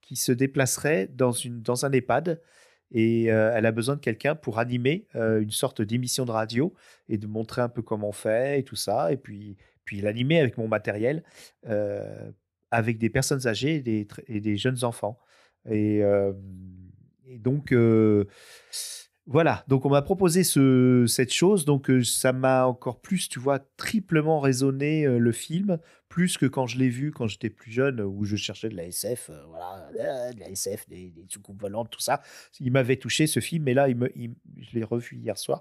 qui se déplacerait dans une dans un EHPAD et euh, elle a besoin de quelqu'un pour animer euh, une sorte d'émission de radio et de montrer un peu comment on fait et tout ça et puis puis l'animer avec mon matériel euh, avec des personnes âgées et des et des jeunes enfants et, euh, et donc euh voilà, donc on m'a proposé ce, cette chose, donc ça m'a encore plus, tu vois, triplement raisonné le film, plus que quand je l'ai vu quand j'étais plus jeune où je cherchais de la SF, voilà, de la SF, des, des soucoupes volantes, tout ça. Il m'avait touché ce film, mais là, il me, il, je l'ai revu hier